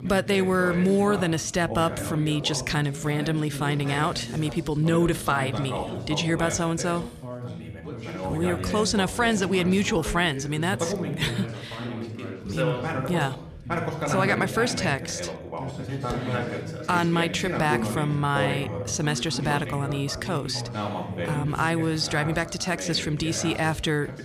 But they were more than a step up from me just kind of randomly finding out. I mean, people notified me. Did you hear about so and so? And we are close enough friends that we had mutual friends. I mean, that's, I mean, yeah so i got my first text on my trip back from my semester sabbatical on the east coast um, i was driving back to texas from d.c after